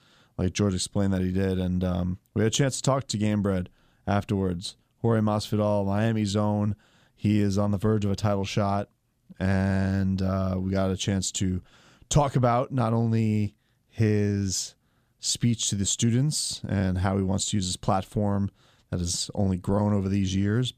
like George explained that he did. And um, we had a chance to talk to Game Bread afterwards. Jorge Masvidal, Miami Zone. He is on the verge of a title shot. And uh, we got a chance to talk about not only his speech to the students and how he wants to use his platform that has only grown over these years,